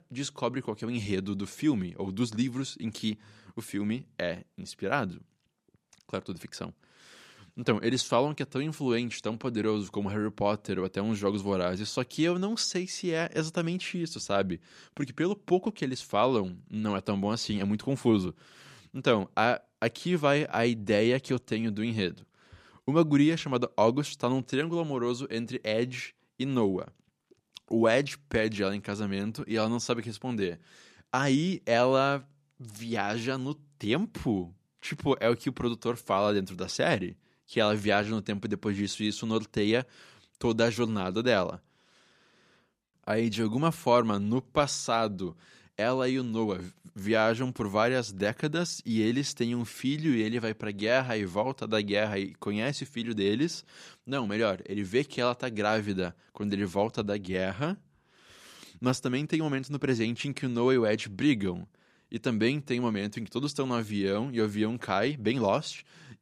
descobre qual que é o enredo do filme ou dos livros em que o filme é inspirado. Claro, tudo é ficção. Então, eles falam que é tão influente, tão poderoso como Harry Potter ou até uns jogos vorazes. Só que eu não sei se é exatamente isso, sabe? Porque pelo pouco que eles falam, não é tão bom assim, é muito confuso. Então, a, aqui vai a ideia que eu tenho do enredo. Uma guria chamada August está num triângulo amoroso entre Ed e Noah. O Ed pede ela em casamento e ela não sabe que responder. Aí ela viaja no tempo. Tipo, é o que o produtor fala dentro da série. Que ela viaja no tempo e depois disso, isso norteia toda a jornada dela. Aí, de alguma forma, no passado... Ela e o Noah viajam por várias décadas e eles têm um filho e ele vai pra guerra e volta da guerra e conhece o filho deles. Não, melhor, ele vê que ela tá grávida quando ele volta da guerra. Mas também tem um momento no presente em que o Noah e o Ed brigam. E também tem um momento em que todos estão no avião e o avião cai, bem lost,